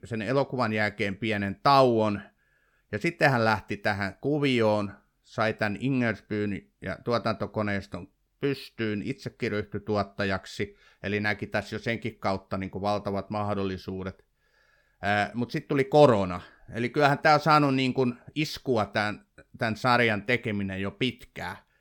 sen elokuvan jälkeen pienen tauon, ja sitten hän lähti tähän kuvioon, sai tämän Ingersbyn ja tuotantokoneiston pystyyn, itsekin ryhtyi tuottajaksi, eli näki tässä jo senkin kautta niin kuin valtavat mahdollisuudet. Mutta sitten tuli korona. Eli kyllähän tämä on saanut niin kuin iskua tämän, Tämän sarjan tekeminen jo pitkään.